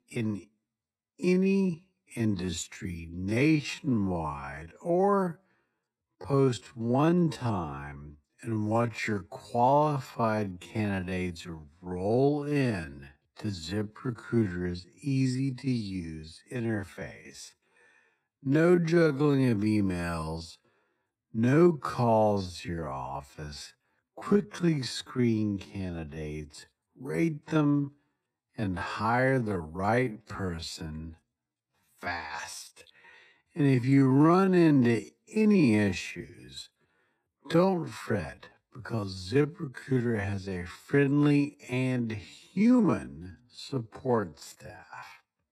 in any industry nationwide, or post one time and watch your qualified candidates roll in to ZipRecruiter's easy to use interface. No juggling of emails, no calls to your office. Quickly screen candidates, rate them, and hire the right person fast. And if you run into any issues, don't fret because ZipRecruiter has a friendly and human support staff.